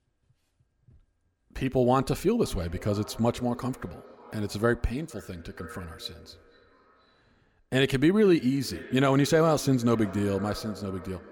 people want to feel this way because it's much more comfortable and it's a very painful thing to confront our sins and it can be really easy you know when you say well sins no big deal my sins no big deal